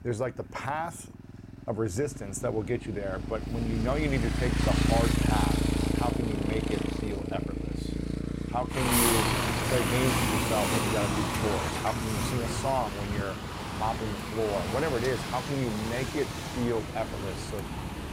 there's like the path of resistance that will get you there but when you know you need to take the hard path how can you make it feel effortless how can you play games with yourself when you got to do chores how can you sing a song when you're Mopping the floor, whatever it is, how can you make it feel effortless? So